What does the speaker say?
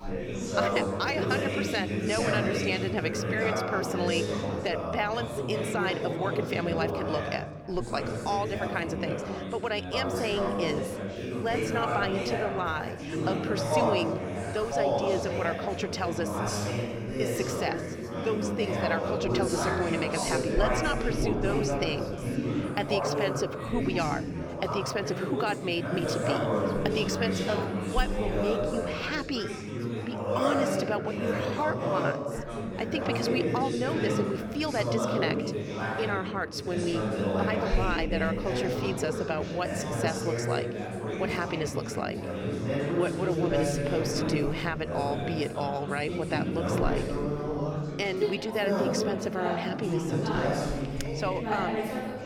I 100 I percent know and understand and have experienced personally that balance inside of work and family life can look at, look like all different kinds of things. But what I am saying is, let's not buy into the lie of pursuing those ideas of what our culture tells us is success. Those things that our culture tells us are going to make us happy. Let's not pursue those things at the expense of who we are, at the expense of who God made me to be, at the expense of what will make you happy. Be honest about what your heart wants. I think because we all know this and we feel that disconnect in our hearts when we buy the lie that our culture feeds us about what success looks like, what happiness looks like, what, what a woman is supposed to do, have it all, be it all, right? What that looks like. And we do that at the expense of our own happiness sometimes. So um,